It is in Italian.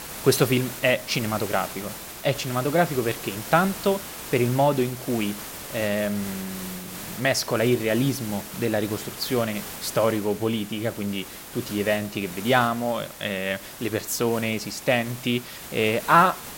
questo film è cinematografico, è cinematografico perché intanto per il modo in cui ehm, mescola il realismo della ricostruzione storico-politica, quindi tutti gli eventi che vediamo, eh, le persone esistenti, eh, ha